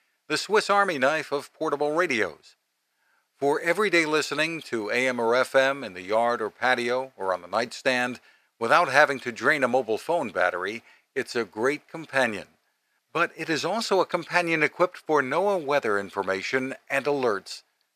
The Swiss Army knife of portable radios. For everyday listening to AM or FM in the yard or patio or on the nightstand without having to drain a mobile phone battery, it's a great companion. But it is also a companion equipped for NOAA weather information and alerts